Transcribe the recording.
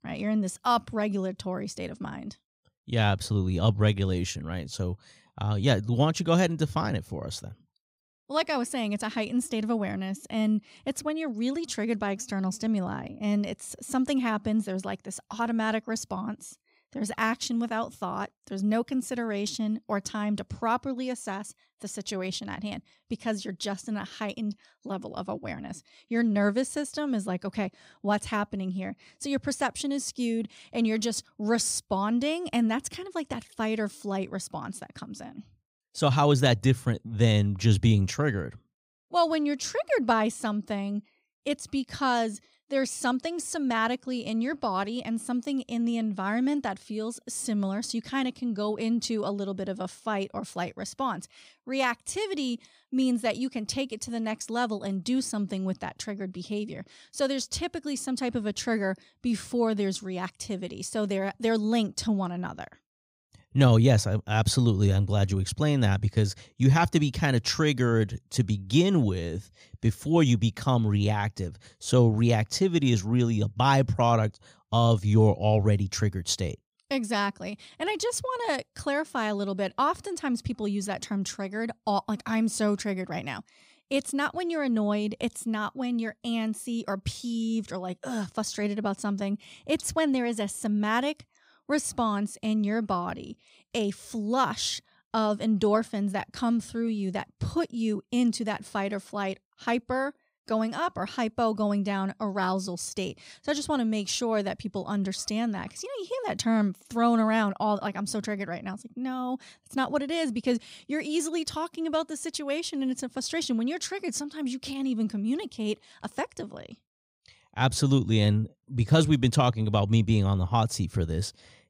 right you're in this up regulatory state of mind yeah absolutely upregulation. right so uh, yeah why don't you go ahead and define it for us then like I was saying, it's a heightened state of awareness. And it's when you're really triggered by external stimuli and it's something happens. There's like this automatic response. There's action without thought. There's no consideration or time to properly assess the situation at hand because you're just in a heightened level of awareness. Your nervous system is like, okay, what's happening here? So your perception is skewed and you're just responding. And that's kind of like that fight or flight response that comes in. So, how is that different than just being triggered? Well, when you're triggered by something, it's because there's something somatically in your body and something in the environment that feels similar. So, you kind of can go into a little bit of a fight or flight response. Reactivity means that you can take it to the next level and do something with that triggered behavior. So, there's typically some type of a trigger before there's reactivity. So, they're, they're linked to one another. No, yes, absolutely I'm glad you explained that because you have to be kind of triggered to begin with before you become reactive. So reactivity is really a byproduct of your already triggered state. Exactly. And I just wanna clarify a little bit. Oftentimes people use that term triggered all, like I'm so triggered right now. It's not when you're annoyed. It's not when you're antsy or peeved or like ugh, frustrated about something. It's when there is a somatic Response in your body, a flush of endorphins that come through you that put you into that fight or flight hyper going up or hypo going down arousal state. So, I just want to make sure that people understand that because you know, you hear that term thrown around all like I'm so triggered right now. It's like, no, it's not what it is because you're easily talking about the situation and it's a frustration. When you're triggered, sometimes you can't even communicate effectively. Absolutely. And because we've been talking about me being on the hot seat for this,